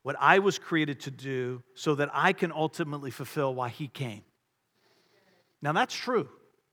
what I was created to do so that I can ultimately fulfill why He came. Now that's true.